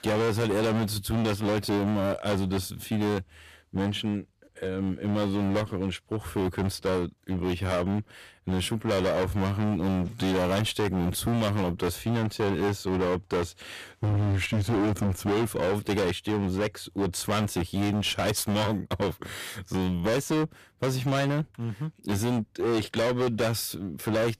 Ja, aber das hat eher damit zu tun, dass Leute immer, also dass viele Menschen immer so einen lockeren Spruch für Künstler übrig haben, eine Schublade aufmachen und die da reinstecken und zumachen, ob das finanziell ist oder ob das, oh, du stehst ja erst um 12 auf, Digga, ich stehe um 6.20 Uhr jeden Scheiß Morgen auf. So, weißt du, was ich meine? Mhm. Es sind, ich glaube, dass